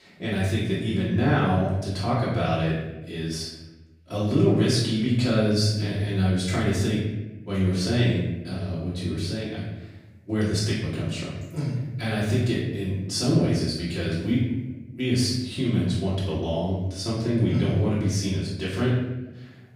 and i think that even now to talk about it is a little risky because and, and i was trying to think while you were saying uh, what you were saying i where the stigma comes from mm-hmm. and i think it in some ways is because we we as humans want to belong to something we mm-hmm. don't want to be seen as different